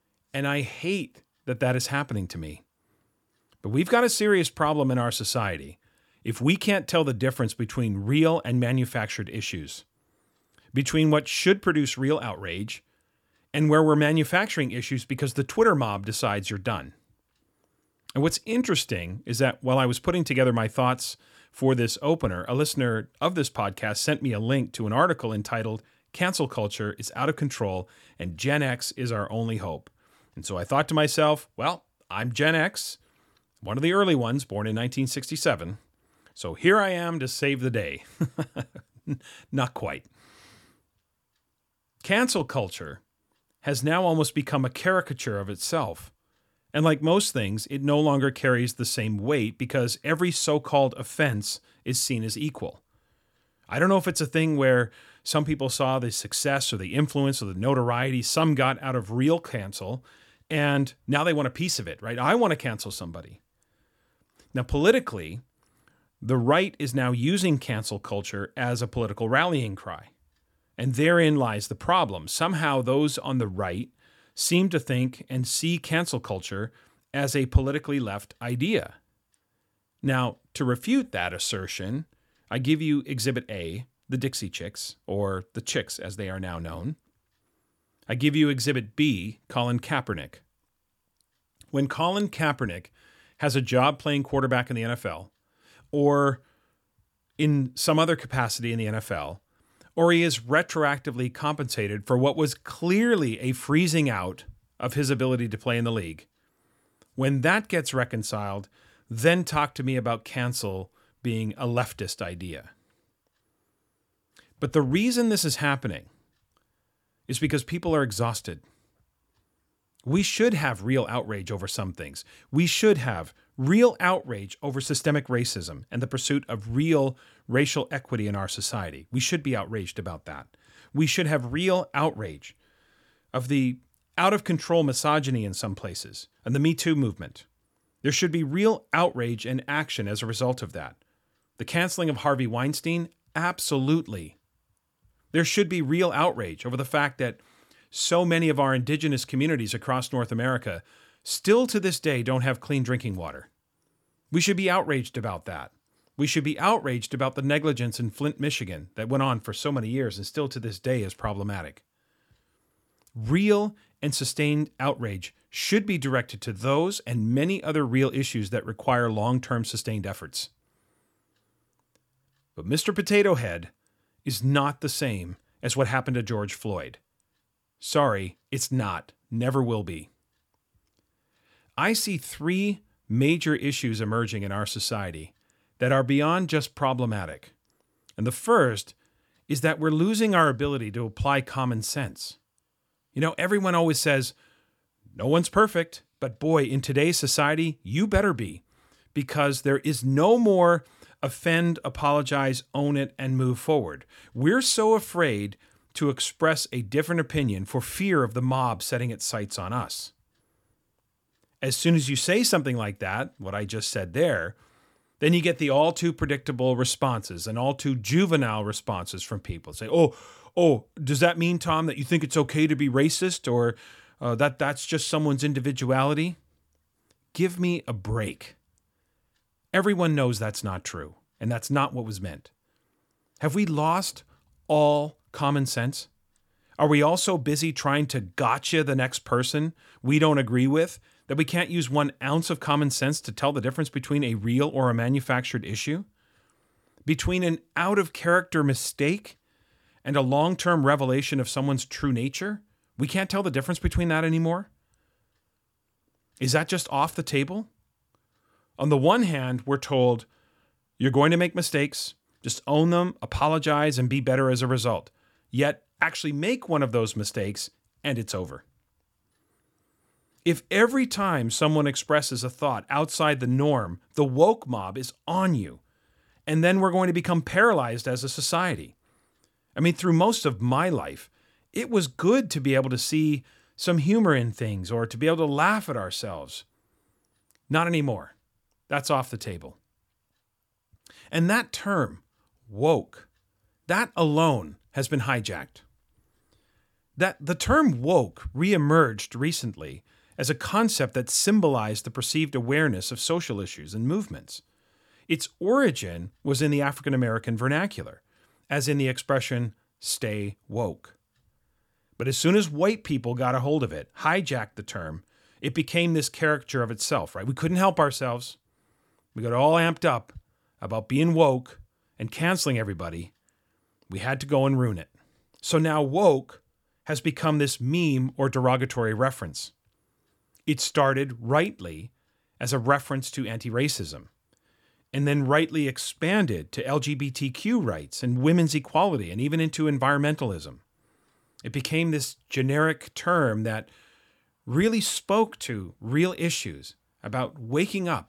and I hate that that is happening to me. But we've got a serious problem in our society if we can't tell the difference between real and manufactured issues, between what should produce real outrage and where we're manufacturing issues because the Twitter mob decides you're done. And what's interesting is that while I was putting together my thoughts, for this opener, a listener of this podcast sent me a link to an article entitled Cancel Culture is Out of Control and Gen X is Our Only Hope. And so I thought to myself, well, I'm Gen X, one of the early ones born in 1967. So here I am to save the day. Not quite. Cancel culture has now almost become a caricature of itself. And like most things, it no longer carries the same weight because every so called offense is seen as equal. I don't know if it's a thing where some people saw the success or the influence or the notoriety, some got out of real cancel, and now they want a piece of it, right? I want to cancel somebody. Now, politically, the right is now using cancel culture as a political rallying cry. And therein lies the problem. Somehow, those on the right. Seem to think and see cancel culture as a politically left idea. Now, to refute that assertion, I give you Exhibit A, the Dixie Chicks, or the Chicks as they are now known. I give you Exhibit B, Colin Kaepernick. When Colin Kaepernick has a job playing quarterback in the NFL, or in some other capacity in the NFL, or he is retroactively compensated for what was clearly a freezing out of his ability to play in the league. When that gets reconciled, then talk to me about cancel being a leftist idea. But the reason this is happening is because people are exhausted. We should have real outrage over some things, we should have real outrage over systemic racism and the pursuit of real. Racial equity in our society. We should be outraged about that. We should have real outrage of the out of control misogyny in some places and the Me Too movement. There should be real outrage and action as a result of that. The canceling of Harvey Weinstein, absolutely. There should be real outrage over the fact that so many of our indigenous communities across North America still to this day don't have clean drinking water. We should be outraged about that. We should be outraged about the negligence in Flint, Michigan that went on for so many years and still to this day is problematic. Real and sustained outrage should be directed to those and many other real issues that require long term sustained efforts. But Mr. Potato Head is not the same as what happened to George Floyd. Sorry, it's not, never will be. I see three major issues emerging in our society. That are beyond just problematic. And the first is that we're losing our ability to apply common sense. You know, everyone always says, no one's perfect, but boy, in today's society, you better be, because there is no more offend, apologize, own it, and move forward. We're so afraid to express a different opinion for fear of the mob setting its sights on us. As soon as you say something like that, what I just said there, then you get the all too predictable responses and all too juvenile responses from people. Say, oh, oh, does that mean, Tom, that you think it's okay to be racist or uh, that that's just someone's individuality? Give me a break. Everyone knows that's not true and that's not what was meant. Have we lost all common sense? Are we all so busy trying to gotcha the next person we don't agree with? That we can't use one ounce of common sense to tell the difference between a real or a manufactured issue? Between an out of character mistake and a long term revelation of someone's true nature? We can't tell the difference between that anymore? Is that just off the table? On the one hand, we're told you're going to make mistakes, just own them, apologize, and be better as a result. Yet, actually make one of those mistakes and it's over. If every time someone expresses a thought outside the norm, the woke mob is on you, and then we're going to become paralyzed as a society. I mean, through most of my life, it was good to be able to see some humor in things or to be able to laugh at ourselves. Not anymore. That's off the table. And that term, woke, that alone has been hijacked. That the term woke reemerged recently, as a concept that symbolized the perceived awareness of social issues and movements. Its origin was in the African American vernacular, as in the expression, stay woke. But as soon as white people got a hold of it, hijacked the term, it became this caricature of itself, right? We couldn't help ourselves. We got all amped up about being woke and canceling everybody. We had to go and ruin it. So now woke has become this meme or derogatory reference. It started rightly as a reference to anti racism, and then rightly expanded to LGBTQ rights and women's equality, and even into environmentalism. It became this generic term that really spoke to real issues about waking up